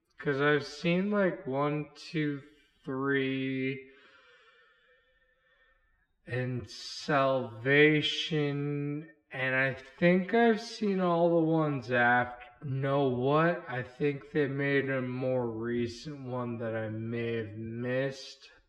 because I've seen like one two three and Salvation and I think I've seen all the ones after know what I think they made a more recent one that I may have missed